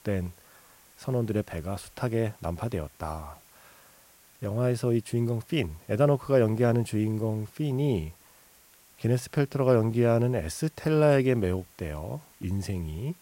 선원들의 배가 숱하게 난파되었다. 영화에서 이 주인공 핀 에다노크가 연기하는 주인공 핀이 기네스펠트로가 연기하는 에스텔라에게 매혹되어 인생이